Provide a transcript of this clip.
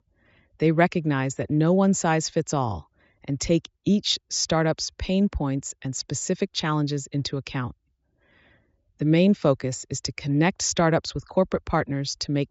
They recognize that no one size fits all and take each startup's pain points and specific challenges into account. The main focus is to connect startups with corporate partners to